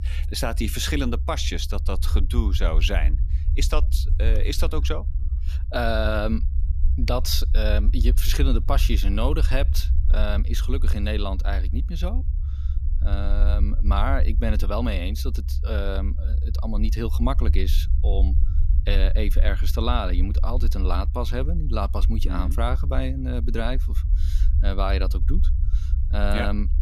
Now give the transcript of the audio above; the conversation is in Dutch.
Er staat hier verschillende pasjes dat dat gedoe zou zijn. Is dat, uh, is dat ook zo? Um, dat um, je verschillende pasjes nodig hebt... Um, is gelukkig in Nederland eigenlijk niet meer zo. Um, maar ik ben het er wel mee eens dat het, um, het allemaal niet heel gemakkelijk is om uh, even ergens te laden. Je moet altijd een laadpas hebben. Die laadpas moet je mm-hmm. aanvragen bij een uh, bedrijf of uh, waar je dat ook doet. Um,